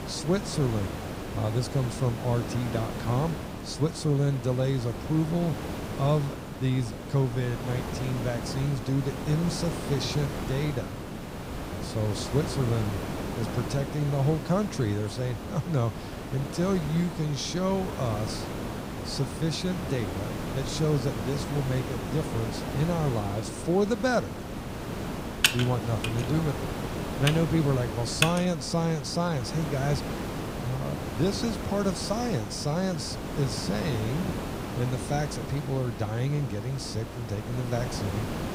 switzerland uh, this comes from rt.com switzerland delays approval of these COVID 19 vaccines due to insufficient data. And so Switzerland is protecting the whole country. They're saying, no, no, until you can show us sufficient data that shows that this will make a difference in our lives for the better, we want nothing to do with it. And I know people are like, well, science, science, science. Hey, guys, uh, this is part of science. Science is saying. And the facts that people are dying and getting sick from taking the vaccine,